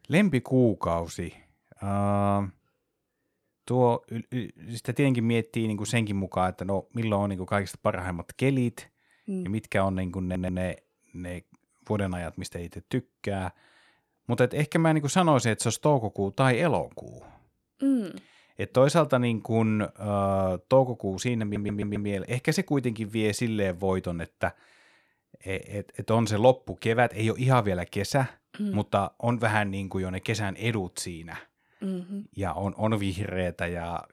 Lempikuukausi... Uh... Tuo sitä tietenkin miettii niin senkin mukaan, että no, milloin on niin kaikista parhaimmat kelit mm. ja mitkä on niin ne, ne vuodenajat, mistä itse tykkää. Mutta että ehkä mä niin sanoisin, että se olisi toukokuu tai elokuu. Mm. Toisaalta niin kuin, ä, toukokuu siinä mielessä, ehkä se kuitenkin vie silleen voiton, että et, et, et on se loppu kevät, ei ole ihan vielä kesä, mm. mutta on vähän niin kuin jo ne kesän edut siinä. Mm-hmm. ja on, on ja,